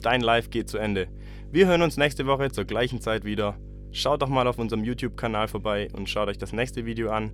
Dein Life geht zu Ende. Wir hören uns nächste Woche zur gleichen Zeit wieder. Schaut doch mal auf unserem YouTube-Kanal vorbei und schaut euch das nächste Video an,